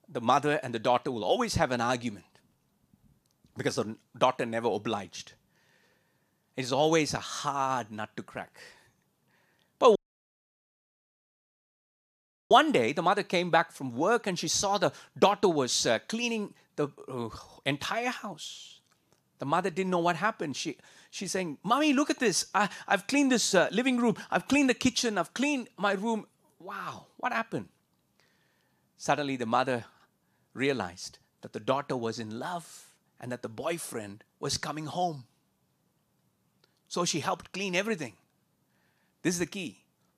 the mother and the daughter will always have an argument because the daughter never obliged. It is always a hard nut to crack well one day the mother came back from work and she saw the daughter was uh, cleaning the uh, entire house the mother didn't know what happened she, she's saying mommy look at this I, i've cleaned this uh, living room i've cleaned the kitchen i've cleaned my room wow what happened suddenly the mother realized that the daughter was in love and that the boyfriend was coming home so she helped clean everything this is the key